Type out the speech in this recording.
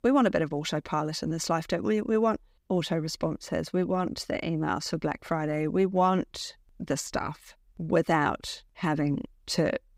we want a bit of autopilot in this life, don't we? We want auto responses. We want the emails for Black Friday. We want the stuff without having to